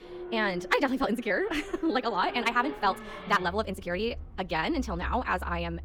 and i definitely felt insecure like a lot and i haven't felt that level of insecurity again until now as i am